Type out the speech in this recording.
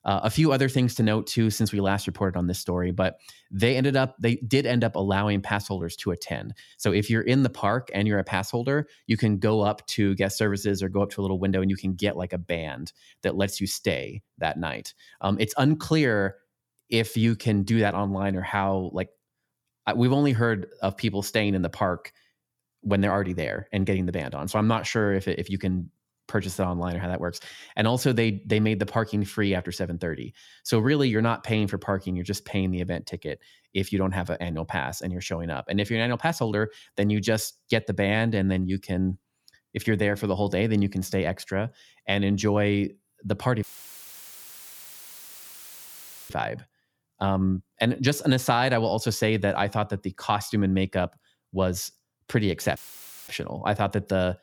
uh, a few other things to note too, since we last reported on this story, but they ended up, they did end up allowing pass holders to attend. So if you're in the park and you're a pass holder, you can go up to guest services or go up to a little window and you can get like a band that lets you stay that night. Um, it's unclear if you can do that online or how, like, I, we've only heard of people staying in the park when they're already there and getting the band on. So I'm not sure if, it, if you can purchase it online or how that works and also they they made the parking free after 7 30 so really you're not paying for parking you're just paying the event ticket if you don't have an annual pass and you're showing up and if you're an annual pass holder then you just get the band and then you can if you're there for the whole day then you can stay extra and enjoy the party vibe um and just an aside i will also say that i thought that the costume and makeup was pretty exceptional i thought that the